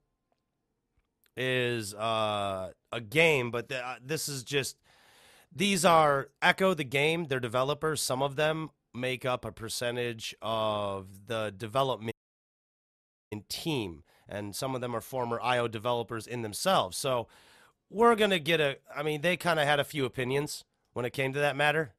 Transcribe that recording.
is uh, a game, but th- uh, this is just, these are Echo, the game, their developers. Some of them make up a percentage of the development team, and some of them are former I.O. developers in themselves. So we're going to get a, I mean, they kind of had a few opinions when it came to that matter.